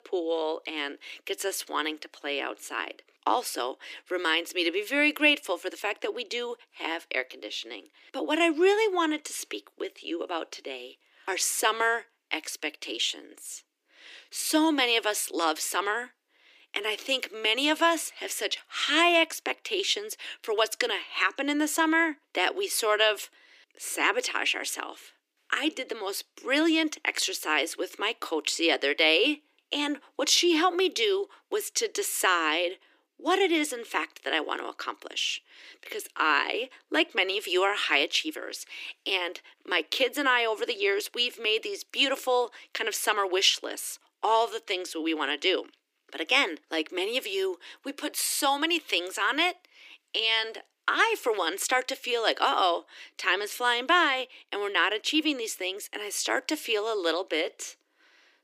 pool and gets us wanting to play outside. Also reminds me to be very grateful for the fact that we do have air conditioning. But what I really wanted to speak with you about today are summer expectations. So many of us love summer. And I think many of us have such high expectations for what's going to happen in the summer that we sort of sabotage ourselves. I did the most brilliant exercise with my coach the other day. And what she helped me do was to decide what it is, in fact, that I want to accomplish. Because I, like many of you, are high achievers. And my kids and I, over the years, we've made these beautiful kind of summer wish lists. All the things that we want to do. But again, like many of you, we put so many things on it. And I, for one, start to feel like, uh oh, time is flying by and we're not achieving these things. And I start to feel a little bit